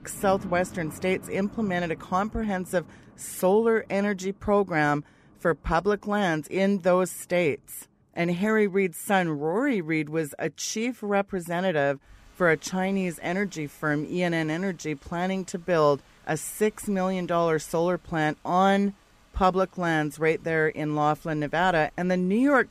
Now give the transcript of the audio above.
southwestern states implemented a comprehensive solar energy program for public lands in those states. And Harry Reed's son, Rory Reid, was a chief representative. For a Chinese energy firm, ENN Energy, planning to build a $6 million solar plant on public lands right there in Laughlin, Nevada. And the New York